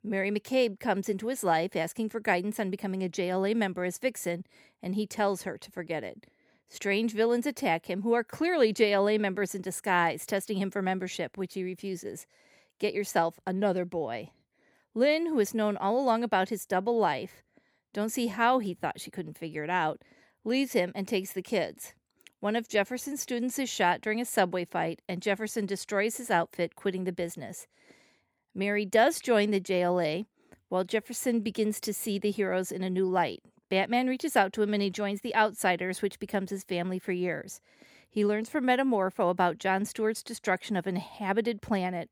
Mary McCabe comes into his life asking for guidance on becoming a JLA member as Vixen, and he tells her to forget it. Strange villains attack him, who are clearly JLA members in disguise, testing him for membership, which he refuses. Get yourself another boy. Lynn, who has known all along about his double life, don't see how he thought she couldn't figure it out, leaves him and takes the kids. One of Jefferson's students is shot during a subway fight, and Jefferson destroys his outfit, quitting the business. Mary does join the JLA while Jefferson begins to see the heroes in a new light. Batman reaches out to him and he joins the Outsiders, which becomes his family for years. He learns from Metamorpho about John Stewart's destruction of an inhabited planet